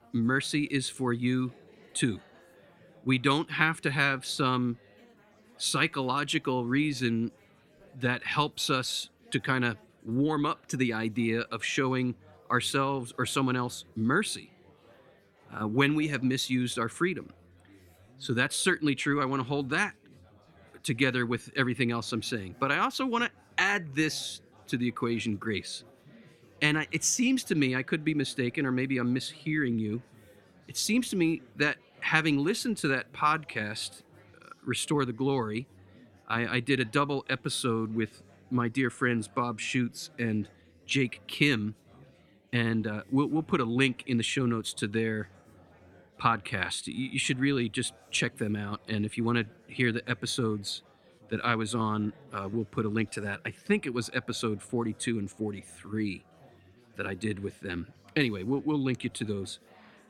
Mercy is for you too. We don't have to have some psychological reason that helps us to kind of warm up to the idea of showing ourselves, or someone else, mercy, uh, when we have misused our freedom. So that's certainly true. I want to hold that together with everything else I'm saying. But I also want to add this to the equation, grace. And I, it seems to me, I could be mistaken, or maybe I'm mishearing you, it seems to me that having listened to that podcast, uh, Restore the Glory, I, I did a double episode with my dear friends Bob Schutz and Jake Kim. And uh, we'll, we'll put a link in the show notes to their podcast. You, you should really just check them out. And if you want to hear the episodes that I was on, uh, we'll put a link to that. I think it was episode 42 and 43 that I did with them. Anyway, we'll, we'll link you to those